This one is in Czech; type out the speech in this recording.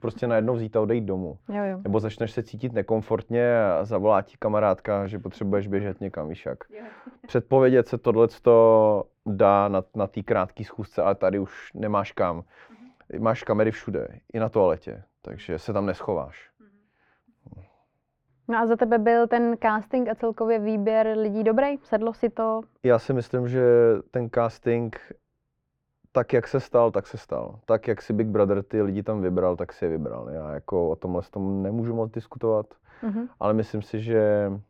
najednou vzít a odejít domů. Jo, jo. Nebo začneš se cítit nekomfortně a zavolá ti kamarádka, že potřebuješ běžet někam, iž Předpovědět se tohle dá na, na té krátké schůzce, ale tady už nemáš kam. Máš kamery všude, i na toaletě, takže se tam neschováš. No a za tebe byl ten casting a celkově výběr lidí dobrý? Sedlo si to? Já si myslím, že ten casting. Tak, jak se stal, tak se stal. Tak, jak si Big Brother ty lidi tam vybral, tak si je vybral. Já jako o tomhle s tom nemůžu moc diskutovat, uh-huh. ale myslím si, že